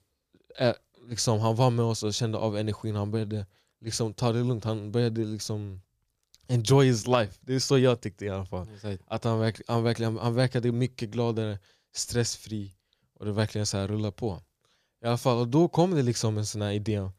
liksom, han var med oss och kände av energin, han började liksom, ta det lugnt Han började liksom enjoy his life, det är så jag tyckte i alla fall. Att han, verk, han, verkade, han verkade mycket gladare, stressfri och det verkligen rulla på I alla fall, Och då kom det liksom en sån här idé,